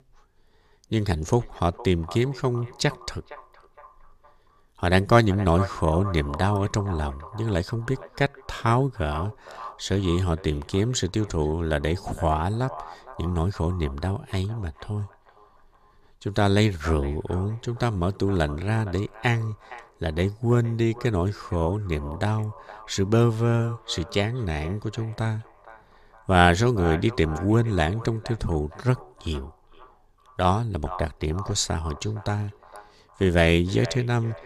Nhưng hạnh phúc họ tìm kiếm không chắc thực. Họ đang có những nỗi khổ, niềm đau ở trong lòng, nhưng lại không biết cách tháo gỡ. Sở dĩ họ tìm kiếm sự tiêu thụ là để khỏa lấp những nỗi khổ, niềm đau ấy mà thôi. Chúng ta lấy rượu uống, chúng ta mở tủ lạnh ra để ăn, là để quên đi cái nỗi khổ, niềm đau, sự bơ vơ, sự chán nản của chúng ta. Và số người đi tìm quên lãng trong tiêu thụ rất nhiều. Đó là một đặc điểm của xã hội chúng ta. Vì vậy, giới thứ năm